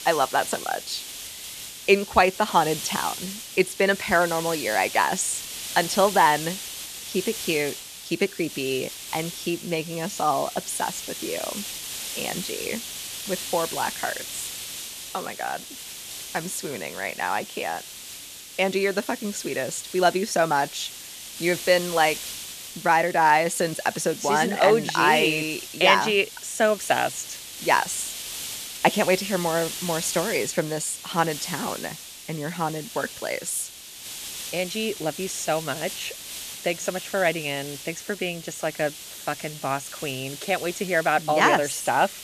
I love that so much. In quite the haunted town. It's been a paranormal year, I guess. Until then, keep it cute, keep it creepy, and keep making us all obsessed with you, Angie, with four black hearts. Oh my God. I'm swooning right now. I can't. Angie, you're the fucking sweetest. We love you so much. You have been like ride or die since episode Season one. She's OG, I, yeah. Angie. So obsessed. Yes, I can't wait to hear more more stories from this haunted town and your haunted workplace. Angie, love you so much. Thanks so much for writing in. Thanks for being just like a fucking boss queen. Can't wait to hear about all yes. the other stuff.